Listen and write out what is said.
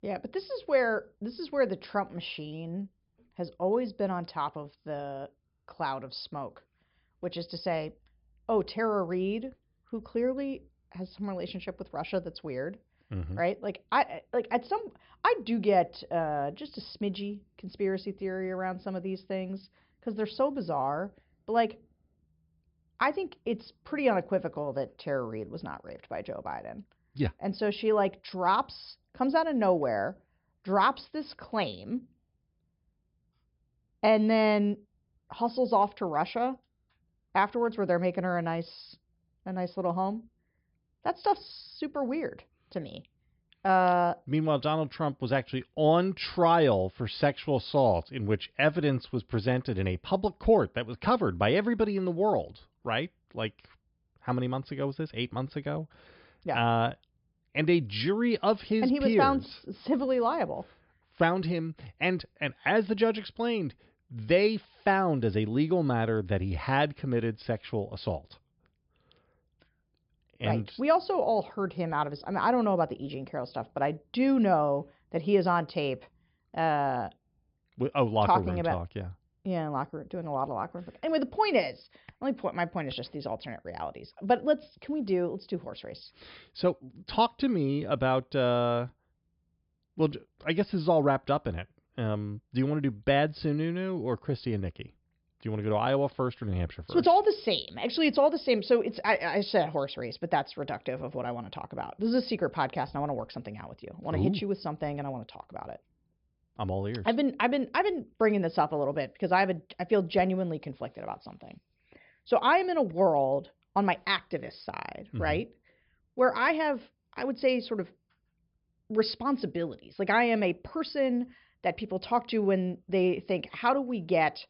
Yeah, but this is where this is where the Trump machine has always been on top of the cloud of smoke, which is to say, oh, Tara Reid, who clearly has some relationship with Russia that's weird. Mm-hmm. right like i like at some i do get uh, just a smidgy conspiracy theory around some of these things because they're so bizarre but like i think it's pretty unequivocal that tara reed was not raped by joe biden yeah and so she like drops comes out of nowhere drops this claim and then hustles off to russia afterwards where they're making her a nice a nice little home that stuff's super weird to me uh meanwhile donald trump was actually on trial for sexual assault in which evidence was presented in a public court that was covered by everybody in the world right like how many months ago was this eight months ago yeah uh, and a jury of his and he peers was found civilly liable found him and and as the judge explained they found as a legal matter that he had committed sexual assault and right. We also all heard him out of his. I mean, I don't know about the E.J. and Carol stuff, but I do know that he is on tape, Uh oh, locker talking room about talk, yeah, yeah, locker doing a lot of locker. Room. But anyway, the point is, only point. My point is just these alternate realities. But let's can we do let's do horse race. So talk to me about. uh Well, I guess this is all wrapped up in it. Um Do you want to do Bad Sununu or Christy and Nikki? Do you want to go to Iowa first or New Hampshire first? So it's all the same, actually. It's all the same. So it's I, I said horse race, but that's reductive of what I want to talk about. This is a secret podcast, and I want to work something out with you. I want Ooh. to hit you with something, and I want to talk about it. I'm all ears. I've been, I've been, I've been bringing this up a little bit because I have, a, I feel genuinely conflicted about something. So I am in a world on my activist side, mm-hmm. right, where I have, I would say, sort of responsibilities. Like I am a person that people talk to when they think, how do we get.